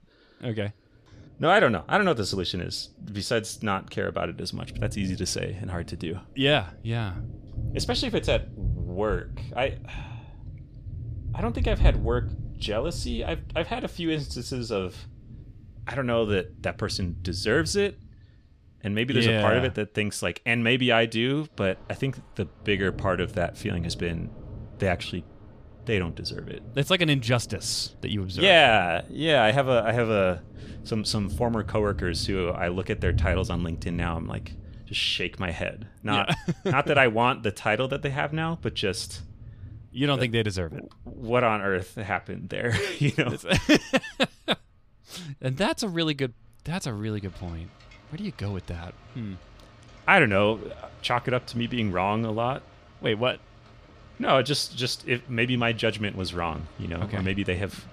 okay no i don't know i don't know what the solution is besides not care about it as much but that's easy to say and hard to do yeah yeah especially if it's at work i i don't think i've had work jealousy i've i've had a few instances of i don't know that that person deserves it and maybe there's yeah. a part of it that thinks like and maybe i do but i think the bigger part of that feeling has been they actually they don't deserve it it's like an injustice that you observe yeah yeah i have a i have a some some former coworkers who i look at their titles on linkedin now i'm like just shake my head not yeah. not that i want the title that they have now but just you don't the, think they deserve w- it what on earth happened there you know and that's a really good that's a really good point where do you go with that hmm i don't know chalk it up to me being wrong a lot wait what no just just if maybe my judgment was wrong you know okay. or maybe they have